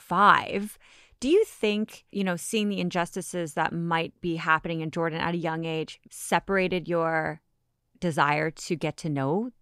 five. Do you think, you know, seeing the injustices that might be happening in Jordan at a young age separated your desire to get to know